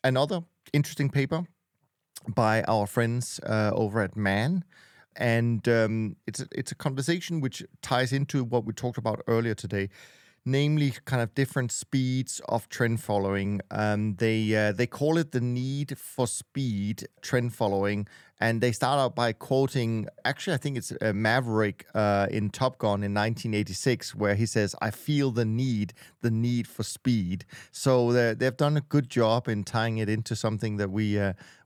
another interesting paper by our friends uh, over at Man. And, um, it's a, it's a conversation which ties into what we talked about earlier today. Namely, kind of different speeds of trend following. Um, they uh, they call it the need for speed trend following, and they start out by quoting. Actually, I think it's a Maverick uh, in Top Gun in 1986, where he says, "I feel the need, the need for speed." So they have done a good job in tying it into something that we uh,